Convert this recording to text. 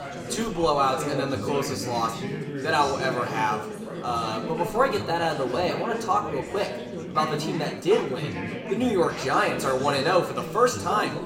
Two blowouts and then the closest loss that I will ever have. Uh, but before I get that out of the way, I wanna talk real quick about the team that did win. The New York Giants are 1-0 for the first time